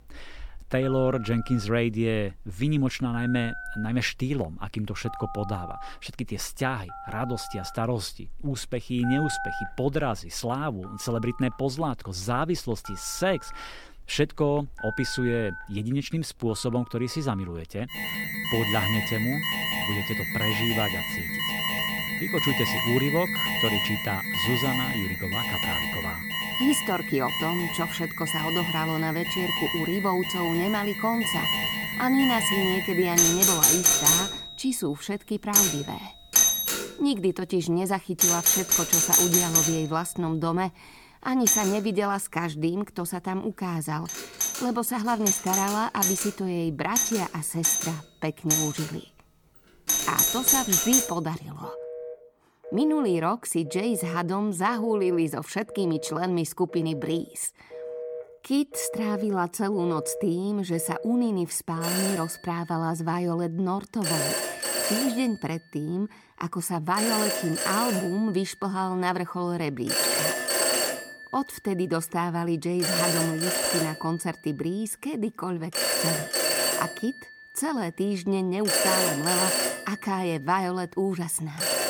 Taylor Jenkins Reid je vynimočná najmä, najmä štýlom, akým to všetko podáva. Všetky tie vzťahy, radosti a starosti, úspechy, neúspechy, podrazy, slávu, celebritné pozlátko, závislosti, sex... Všetko opisuje jedinečným spôsobom, ktorý si zamilujete. Podľahnete mu, budete to prežívať a cítiť. Vypočujte si úryvok, ktorý číta Zuzana Jurigová Kapráliková. Historky o tom, čo všetko sa odohralo na večierku u rývovcov, nemali konca. A Nina si niekedy ani nebola istá, či sú všetky pravdivé. Nikdy totiž nezachytila všetko, čo sa udialo v jej vlastnom dome, ani sa nevidela s každým, kto sa tam ukázal, lebo sa hlavne starala, aby si to jej bratia a sestra pekne užili. A to sa vždy podarilo. Minulý rok si Jay s Hadom zahúlili so všetkými členmi skupiny Breeze. Kit strávila celú noc tým, že sa uniny v spálni rozprávala s Violet Nortovou – týždeň pred tým, ako sa Violetin album vyšplhal na vrchol rebríčka. Odvtedy dostávali Jay s hadom lístky na koncerty Breeze kedykoľvek chceli. A Kit celé týždne neustále mlela, aká je Violet úžasná.